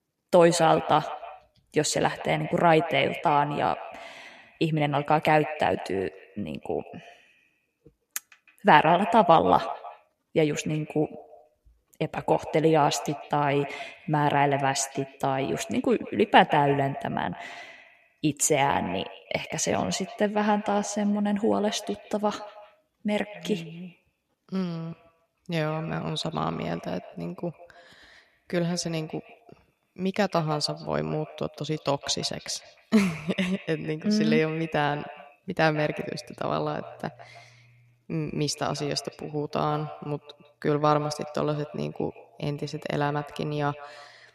toisaalta, jos se lähtee niin kuin raiteiltaan ja ihminen alkaa käyttäytyä niin kuin, väärällä tavalla ja just niin kuin, epäkohteliaasti tai määräilevästi tai just niin kuin, ylipäätään ylentämään itseään, niin ehkä se on sitten vähän taas semmoinen huolestuttava merkki. Mm. Mm. Joo, mä oon samaa mieltä, että niin kuin, kyllähän se niin kuin, mikä tahansa voi muuttua tosi toksiseksi. että niinku sillä ei ole mitään, mitään merkitystä tavallaan, että mistä asiasta puhutaan, mutta kyllä varmasti tuollaiset niinku entiset elämätkin ja